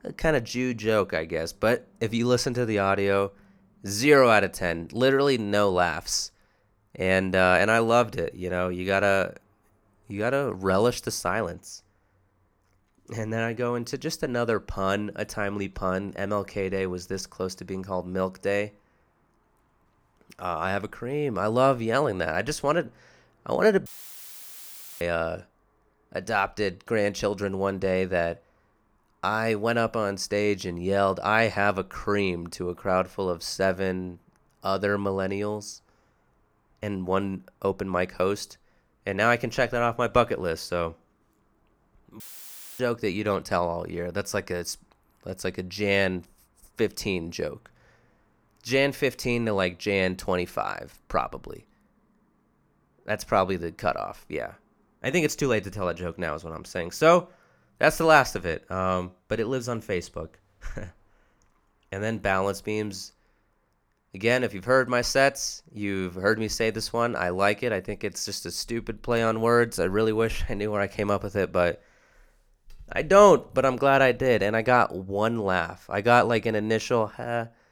a kind of Jew joke, I guess, but if you listen to the audio, zero out of ten, literally no laughs, and, uh, and I loved it, you know, you gotta, you gotta relish the silence, and then I go into just another pun, a timely pun, MLK Day was this close to being called Milk Day, uh, I have a cream, I love yelling that, I just wanted, I wanted to uh, Adopted grandchildren. One day that, I went up on stage and yelled, "I have a cream!" to a crowd full of seven other millennials, and one open mic host, and now I can check that off my bucket list. So, joke that you don't tell all year. That's like a, that's like a Jan fifteen joke, Jan fifteen to like Jan twenty five probably. That's probably the cutoff. Yeah. I think it's too late to tell a joke now, is what I'm saying. So that's the last of it. Um, but it lives on Facebook. and then balance beams. Again, if you've heard my sets, you've heard me say this one. I like it. I think it's just a stupid play on words. I really wish I knew where I came up with it, but I don't, but I'm glad I did. And I got one laugh. I got like an initial, Hah,